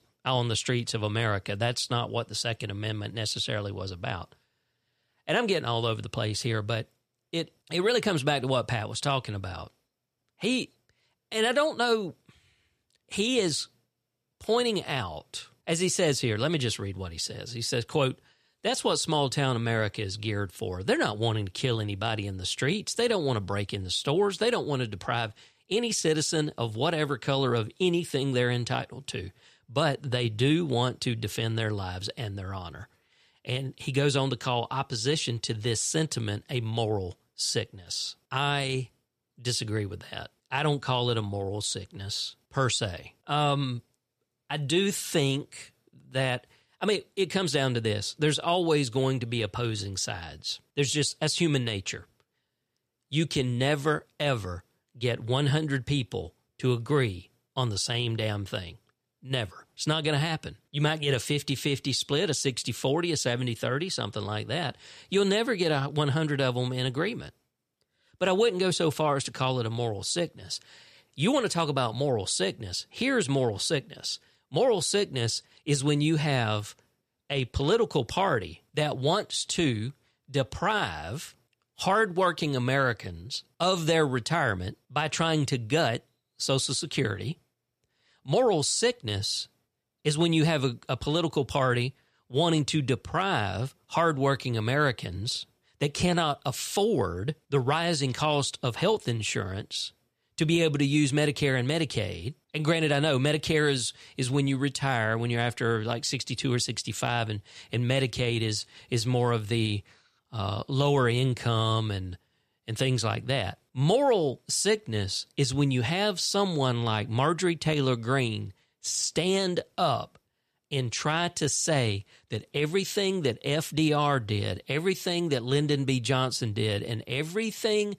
on the streets of America. That's not what the second amendment necessarily was about. And I'm getting all over the place here, but it it really comes back to what Pat was talking about. He and I don't know he is pointing out as he says here, let me just read what he says. He says, "quote that's what small town america is geared for they're not wanting to kill anybody in the streets they don't want to break in the stores they don't want to deprive any citizen of whatever color of anything they're entitled to but they do want to defend their lives and their honor. and he goes on to call opposition to this sentiment a moral sickness i disagree with that i don't call it a moral sickness per se um i do think that. I mean, it comes down to this: there's always going to be opposing sides. There's just that's human nature. You can never ever get 100 people to agree on the same damn thing. Never. It's not going to happen. You might get a 50-50 split, a 60-40, a 70-30, something like that. You'll never get a 100 of them in agreement. But I wouldn't go so far as to call it a moral sickness. You want to talk about moral sickness? Here's moral sickness. Moral sickness. Is when you have a political party that wants to deprive hardworking Americans of their retirement by trying to gut Social Security. Moral sickness is when you have a, a political party wanting to deprive hardworking Americans that cannot afford the rising cost of health insurance to be able to use Medicare and Medicaid. And granted, I know Medicare is is when you retire when you're after like sixty two or sixty five, and and Medicaid is is more of the uh, lower income and and things like that. Moral sickness is when you have someone like Marjorie Taylor Greene stand up and try to say that everything that FDR did, everything that Lyndon B Johnson did, and everything